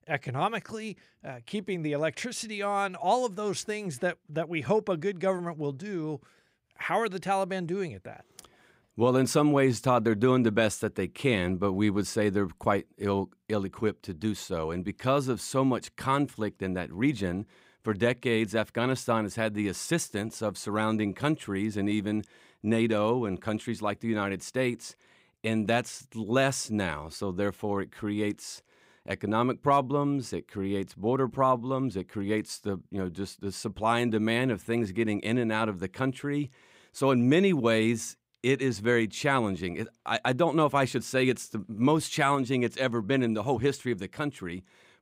Economically, uh, keeping the electricity on, all of those things that, that we hope a good government will do. How are the Taliban doing at that? Well, in some ways, Todd, they're doing the best that they can, but we would say they're quite ill equipped to do so. And because of so much conflict in that region, for decades, Afghanistan has had the assistance of surrounding countries and even NATO and countries like the United States. And that's less now. So, therefore, it creates Economic problems. It creates border problems. It creates the you know just the supply and demand of things getting in and out of the country. So in many ways, it is very challenging. It, I, I don't know if I should say it's the most challenging it's ever been in the whole history of the country,